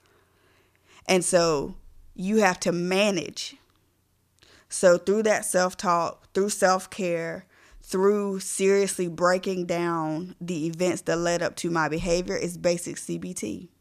And so, you have to manage. So through that self-talk, through self-care, through seriously breaking down the events that led up to my behavior is basic CBT.